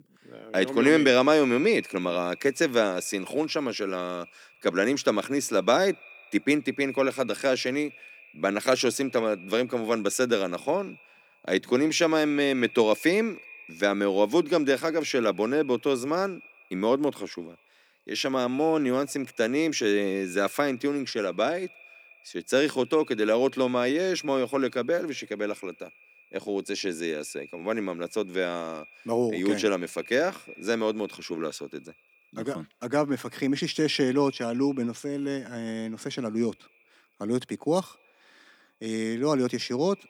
yeah, העדכונים הם יום ברמה יומיומית, כלומר, הקצב והסנכרון שם של הקבלנים שאתה מכניס לבית, טיפין טיפין כל אחד אחרי השני, בהנחה שעושים את הדברים כמובן בסדר הנכון, העדכונים שם הם אה, מטורפים, והמעורבות גם דרך אגב של הבונה באותו זמן, היא מאוד מאוד חשובה. יש שם המון ניואנסים קטנים, שזה ה-fine של הבית, שצריך אותו כדי להראות לו מה יש, מה הוא יכול לקבל ושיקבל החלטה. איך הוא רוצה שזה יעשה? כמובן עם ההמלצות והעיוד כן. של המפקח, זה מאוד מאוד חשוב לעשות את זה. אג... אגב, מפקחים, יש לי שתי שאלות שעלו בנושא של עלויות, עלויות פיקוח, לא עלויות ישירות.